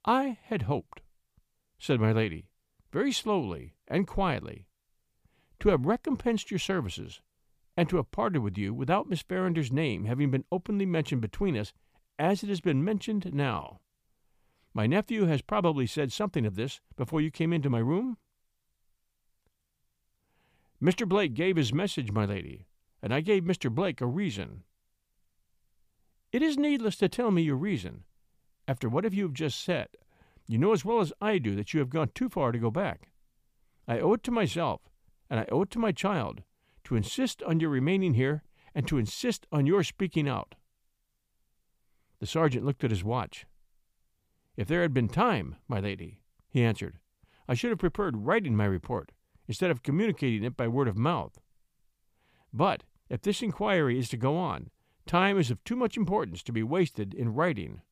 I had hoped, said my lady, very slowly and quietly, to have recompensed your services, and to have parted with you without Miss Verinder's name having been openly mentioned between us as it has been mentioned now. My nephew has probably said something of this before you came into my room. Mr. Blake gave his message, my lady, and I gave Mr. Blake a reason. It is needless to tell me your reason. After what have you just said? You know as well as I do that you have gone too far to go back. I owe it to myself, and I owe it to my child, to insist on your remaining here and to insist on your speaking out. The sergeant looked at his watch. If there had been time, my lady, he answered, I should have prepared writing my report instead of communicating it by word of mouth. But if this inquiry is to go on, time is of too much importance to be wasted in writing.